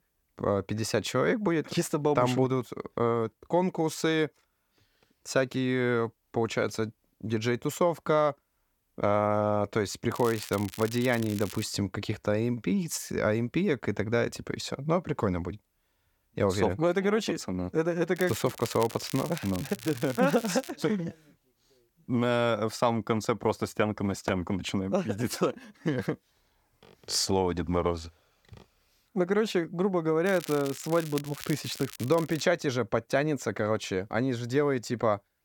50 человек будет, там будут э, конкурсы. Всякие, получается, диджей-тусовка. Э, то есть приходите там в одеянии, допустим, каких-то АМП, АМП, и так далее, типа и все. Ну, прикольно будет. Путцов. Я путцов. Ну, это короче это, это как... тусовка слава пацана. В самом конце просто стенка на стенку начинаем. Слово Дед Мороза. Ну, короче, грубо говоря, это свадьба двухтысячных. Дом печати же подтянется. Короче, они же делают, типа,